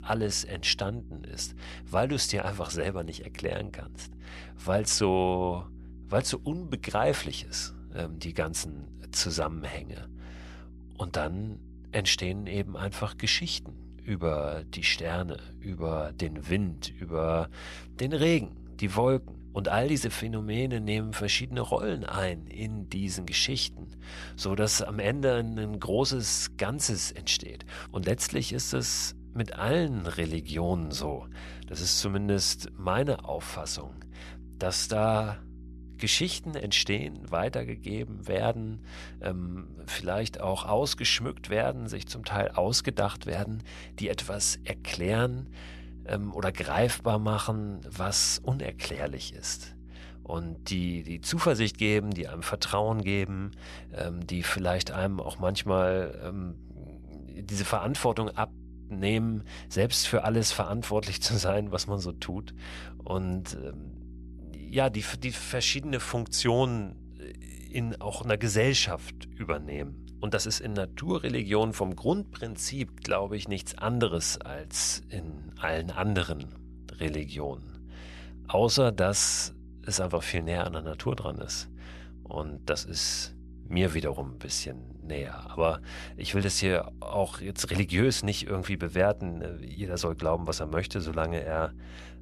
alles entstanden ist, weil du es dir einfach selber nicht erklären kannst, weil es so, weil es so unbegreiflich ist, die ganzen Zusammenhänge. Und dann entstehen eben einfach Geschichten über die Sterne, über den Wind, über den Regen, die Wolken und all diese Phänomene nehmen verschiedene Rollen ein in diesen Geschichten, so dass am Ende ein großes Ganzes entsteht. Und letztlich ist es mit allen Religionen so. Das ist zumindest meine Auffassung, dass da Geschichten entstehen, weitergegeben werden, ähm, vielleicht auch ausgeschmückt werden, sich zum Teil ausgedacht werden, die etwas erklären, ähm, oder greifbar machen, was unerklärlich ist. Und die, die Zuversicht geben, die einem Vertrauen geben, ähm, die vielleicht einem auch manchmal ähm, diese Verantwortung abnehmen, selbst für alles verantwortlich zu sein, was man so tut. Und, ähm, ja, die, die verschiedene Funktionen in auch einer Gesellschaft übernehmen. Und das ist in Naturreligion vom Grundprinzip, glaube ich, nichts anderes als in allen anderen Religionen. Außer, dass es einfach viel näher an der Natur dran ist. Und das ist mir wiederum ein bisschen näher. Aber ich will das hier auch jetzt religiös nicht irgendwie bewerten. Jeder soll glauben, was er möchte, solange er